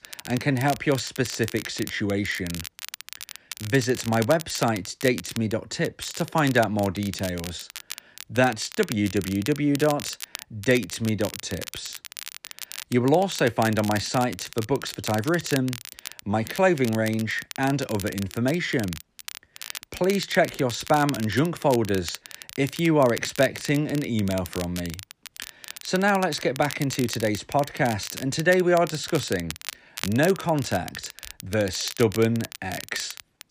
and can help your specific situation. Visit my website dateme.tips to find out more details. That's www.dateme.tips. You will also find on my site the books that I've written, my clothing range, and other information please check your spam and junk folders if you are expecting an email from me so now let's get back into today's podcast and today we are discussing no contact the stubborn ex